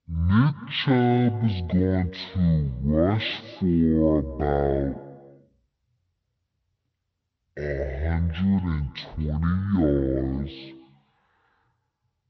Nick Chubb is going to rush for about 120 yards.